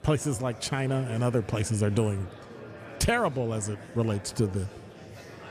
places like China and other places are doing terrible as it relates to the